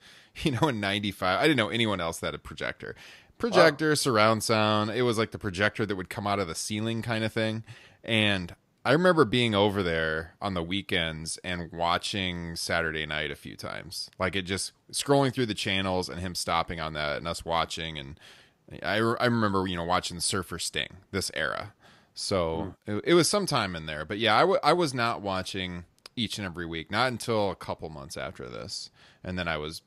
you know in 95 i didn't know anyone else that had a projector Projector wow. surround sound, it was like the projector that would come out of the ceiling, kind of thing. And I remember being over there on the weekends and watching Saturday night a few times, like it just scrolling through the channels and him stopping on that and us watching. And I, I remember, you know, watching Surfer Sting this era, so it, it was some time in there, but yeah, I, w- I was not watching each and every week, not until a couple months after this. And then I was,